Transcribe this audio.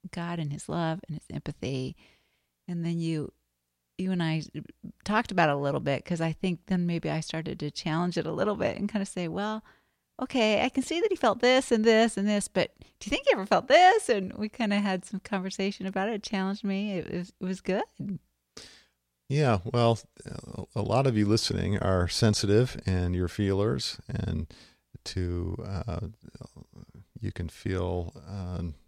god and his love and his empathy and then you you and i talked about it a little bit because i think then maybe i started to challenge it a little bit and kind of say well okay i can see that he felt this and this and this but do you think he ever felt this and we kind of had some conversation about it challenged me It was it was good yeah, well, a lot of you listening are sensitive and you're feelers, and to uh, you can feel uh,